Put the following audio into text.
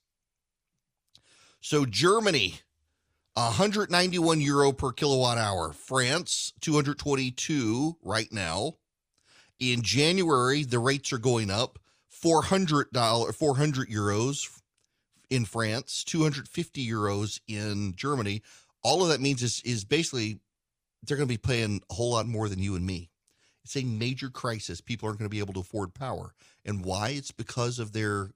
So Germany, 191 Euro per kilowatt hour, France 222 right now. In January, the rates are going up $400, 400 euros in France, 250 euros in Germany. All of that means is, is basically they're going to be paying a whole lot more than you and me. It's a major crisis. People aren't going to be able to afford power. And why? It's because of their